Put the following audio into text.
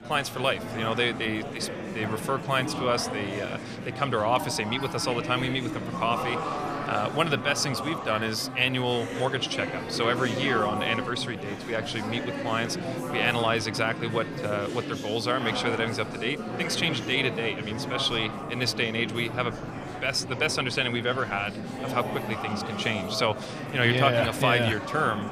clients for life. You know, they they, they, they refer clients to us. They uh, they come to our office. They meet with us all the time. We meet with them for coffee. Uh, one of the best things we've done is annual mortgage checkups. so every year on anniversary dates we actually meet with clients we analyze exactly what uh, what their goals are make sure that everything's up to date things change day to day i mean especially in this day and age we have a best the best understanding we've ever had of how quickly things can change so you know you're yeah, talking a five-year yeah. term